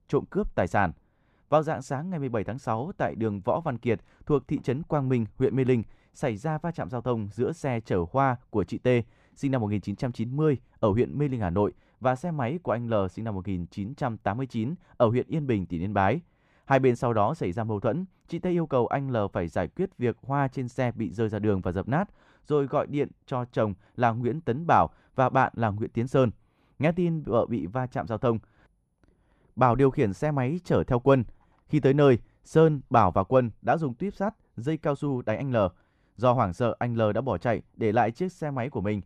trộm cướp tài sản. Vào dạng sáng ngày 17 tháng 6 tại đường Võ Văn Kiệt thuộc thị trấn Quang Minh, huyện Mê Linh, xảy ra va chạm giao thông giữa xe chở hoa của chị T, sinh năm 1990 ở huyện Mê Linh Hà Nội và xe máy của anh L sinh năm 1989 ở huyện Yên Bình tỉnh Yên Bái. Hai bên sau đó xảy ra mâu thuẫn, chị T yêu cầu anh L phải giải quyết việc hoa trên xe bị rơi ra đường và dập nát, rồi gọi điện cho chồng là Nguyễn Tấn Bảo và bạn là Nguyễn Tiến Sơn. Nghe tin vợ bị va chạm giao thông, Bảo điều khiển xe máy chở theo quân, khi tới nơi sơn bảo và quân đã dùng tuyếp sắt dây cao su đánh anh l do hoảng sợ anh l đã bỏ chạy để lại chiếc xe máy của mình